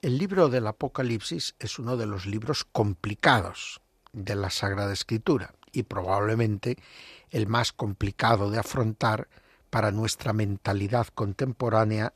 El libro del Apocalipsis es uno de los libros complicados de la Sagrada Escritura y probablemente el más complicado de afrontar para nuestra mentalidad contemporánea